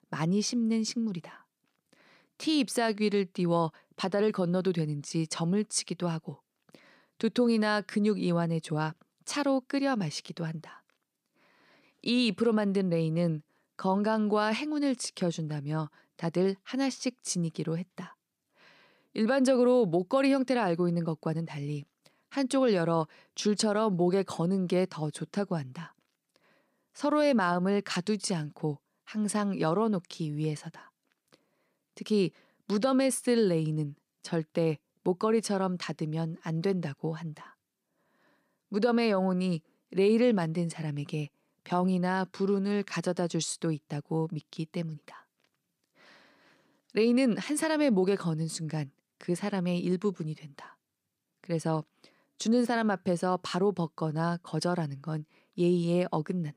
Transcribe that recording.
많이 심는 식물이다. 티 잎사귀를 띄워 바다를 건너도 되는지 점을 치기도 하고 두통이나 근육 이완에 좋아 차로 끓여 마시기도 한다. 이 잎으로 만든 레이는 건강과 행운을 지켜준다며 다들 하나씩 지니기로 했다. 일반적으로 목걸이 형태를 알고 있는 것과는 달리 한쪽을 열어 줄처럼 목에 거는 게더 좋다고 한다. 서로의 마음을 가두지 않고 항상 열어놓기 위해서다. 특히, 무덤에 쓸 레이는 절대 목걸이처럼 닫으면 안 된다고 한다. 무덤의 영혼이 레이를 만든 사람에게 병이나 불운을 가져다 줄 수도 있다고 믿기 때문이다. 레이는 한 사람의 목에 거는 순간 그 사람의 일부분이 된다. 그래서, 주는 사람 앞에서 바로 벗거나 거절하는 건 예의에